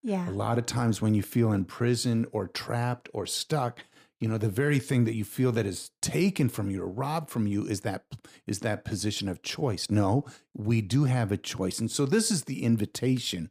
Yeah. A lot of times when you feel in prison or trapped or stuck, you know the very thing that you feel that is taken from you or robbed from you is that is that position of choice. No, we do have a choice, and so this is the invitation.